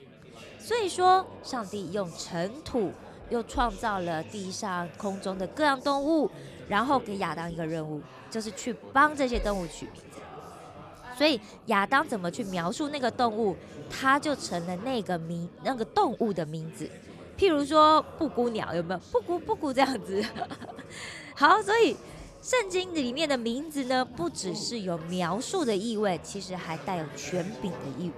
。所以说，上帝用尘土又创造了地上、空中的各样动物，然后给亚当一个任务，就是去帮这些动物取名字。所以，亚当怎么去描述那个动物，他就成了那个名，那个动物的名字。譬如说布谷鸟有没有布谷布谷这样子？好，所以圣经里面的名字呢，不只是有描述的意味，其实还带有权柄的意